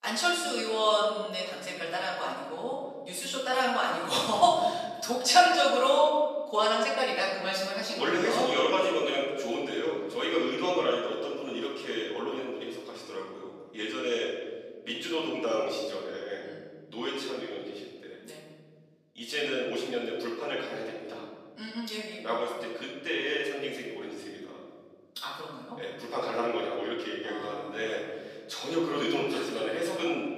안철수 의원의 당 색깔 따라한 거 아니고 뉴스쇼 따라한 거 아니고 독창적으로 고안한 색깔이다. 그 말씀을 하신 거예요 원래 거죠? 해석이 여러 가지면 그냥 좋은데요. 저희가 의도한 건 아닌데 어떤 분은 이렇게 언론인 한 분이 해석하시더라고요. 예전에 민주노동당 시절에 음. 노혜찬 의원이 계실 때 네. 이제는 50년 내 불판을 갈아야 됩니다. 음, 예, 예. 라고 했을 때 그때의 상징색이 오렌지색이다. 아, 그런가요? 예, 네, 불판 갈라는 거냐, 뭐 이렇게 얘기하기도 아, 하는데 전혀 그런 의도는 없었지만 해석은